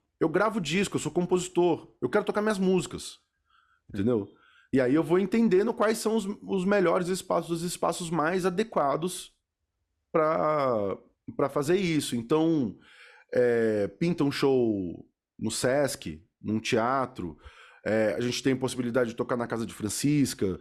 Eu gravo disco, eu sou compositor, eu quero tocar minhas músicas. Entendeu? É. E aí eu vou entendendo quais são os, os melhores espaços, os espaços mais adequados para. Pra fazer isso. Então, é, pinta um show no Sesc, num teatro. É, a gente tem a possibilidade de tocar na casa de Francisca,